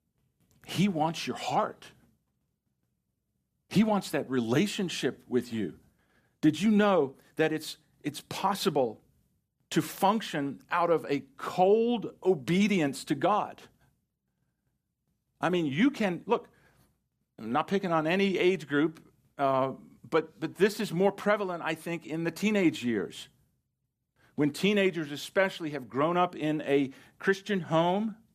He wants your heart. He wants that relationship with you. Did you know that it's, it's possible to function out of a cold obedience to God? I mean, you can look, I'm not picking on any age group, uh, but, but this is more prevalent, I think, in the teenage years. When teenagers, especially, have grown up in a Christian home,